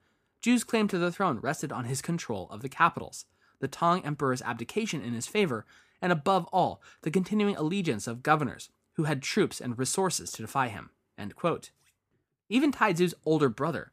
Jew's claim to the throne rested on his control of the capitals." The Tang Emperor's abdication in his favor, and above all, the continuing allegiance of governors who had troops and resources to defy him. End quote. Even Taizu's older brother,